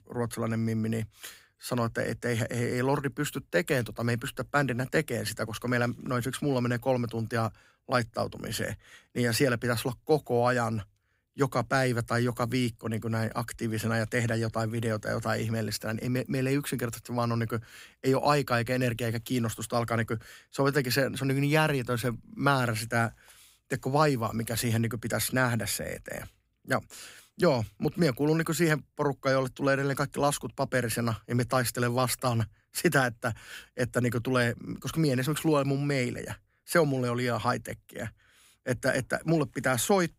ruotsalainen mimmi, niin sanoitte, että, että ei, ei, ei, Lordi pysty tekemään tota, me ei pystytä bändinä tekemään sitä, koska meillä noin siksi mulla menee kolme tuntia laittautumiseen. Niin ja siellä pitäisi olla koko ajan, joka päivä tai joka viikko niin kuin näin aktiivisena ja tehdä jotain videota ja jotain ihmeellistä. Niin me, meillä ei yksinkertaisesti vaan ole, niin ei ole aikaa eikä energiaa eikä kiinnostusta alkaa. Niin kuin, se on jotenkin se, se niin järjetön se määrä sitä niin kuin vaivaa, mikä siihen niin kuin pitäisi nähdä se eteen. Ja, Joo, mutta minä kuulun niinku siihen porukkaan, jolle tulee edelleen kaikki laskut paperisena, ja me vastaan sitä, että, että niinku tulee, koska minä esimerkiksi lue mun meilejä. Se on mulle oli ihan high että, että mulle pitää